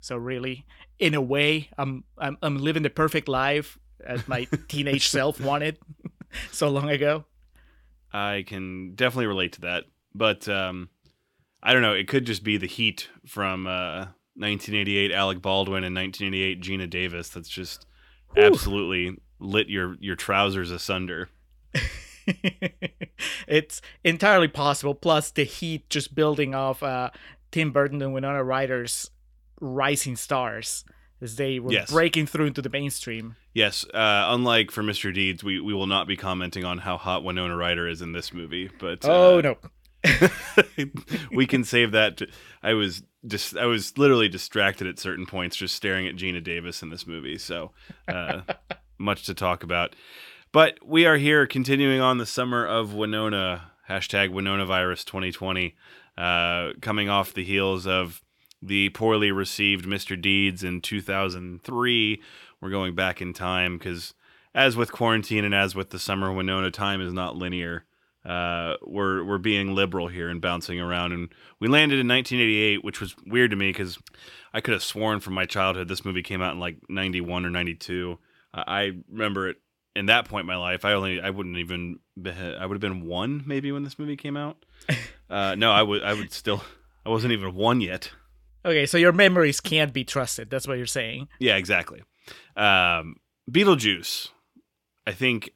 So really, in a way, I'm I'm I'm living the perfect life as my teenage self wanted so long ago. I can definitely relate to that. But um I don't know, it could just be the heat from uh nineteen eighty eight Alec Baldwin and nineteen eighty eight Gina Davis that's just Whew. absolutely lit your, your trousers asunder. it's entirely possible plus the heat just building off uh Tim Burton and Winona Ryder's rising stars as they were yes. breaking through into the mainstream. Yes, uh unlike for Mr. Deeds we we will not be commenting on how hot Winona Ryder is in this movie, but Oh uh, no. we can save that to, I was just dis- I was literally distracted at certain points just staring at Gina Davis in this movie. So, uh much to talk about but we are here continuing on the summer of winona hashtag winona virus 2020 uh coming off the heels of the poorly received mr deeds in 2003 we're going back in time because as with quarantine and as with the summer winona time is not linear uh we're we're being liberal here and bouncing around and we landed in 1988 which was weird to me because i could have sworn from my childhood this movie came out in like 91 or 92 I remember it in that point in my life I only I wouldn't even I would have been one maybe when this movie came out. Uh, no I would I would still I wasn't even one yet. Okay so your memories can't be trusted that's what you're saying. Yeah exactly. Um, Beetlejuice I think